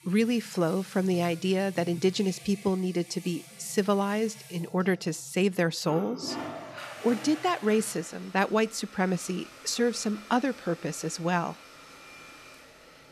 really flow from the idea that Indigenous people needed to be civilized in order to save their souls? Or did that racism, that white supremacy, serve some other purpose as well?